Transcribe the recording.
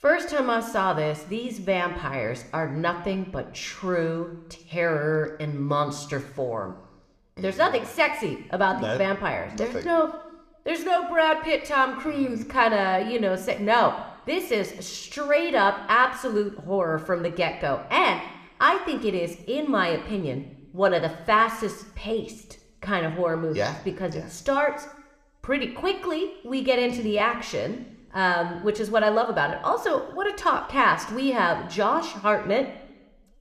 time I saw this, these vampires are nothing but true terror in monster form. There's mm-hmm. nothing sexy about no, these vampires. Nothing. There's no there's no Brad Pitt, Tom Cruise mm-hmm. kinda, you know, say no. This is straight up absolute horror from the get go. And I think it is, in my opinion, one of the fastest paced kind of horror movies yeah. because yeah. it starts pretty quickly. We get into mm-hmm. the action. Um, which is what I love about it. Also, what a top cast. We have Josh